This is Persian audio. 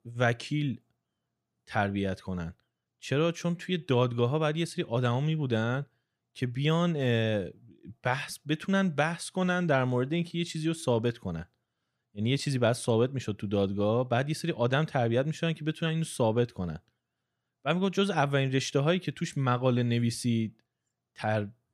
وکیل تربیت کنن چرا؟ چون توی دادگاه ها یه سری آدما می بودن که بیان بحث بتونن بحث کنن در مورد اینکه یه چیزی رو ثابت کنن یعنی یه چیزی بعد ثابت میشد تو دادگاه بعد یه سری آدم تربیت میشن که بتونن اینو ثابت کنن و میگفت جز اولین رشته هایی که توش مقاله نویسی تر...